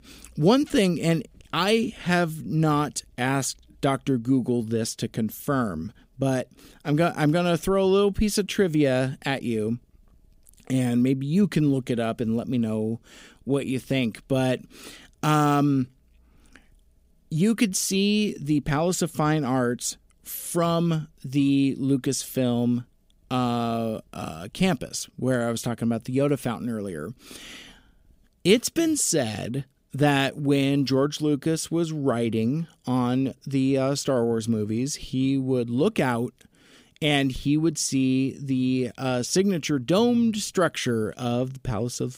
one thing and i have not asked Dr. Google this to confirm, but I'm, go- I'm gonna throw a little piece of trivia at you, and maybe you can look it up and let me know what you think. But um, you could see the Palace of Fine Arts from the Lucasfilm uh, uh, campus where I was talking about the Yoda Fountain earlier. It's been said. That when George Lucas was writing on the uh, Star Wars movies, he would look out and he would see the uh, signature domed structure of the Palace of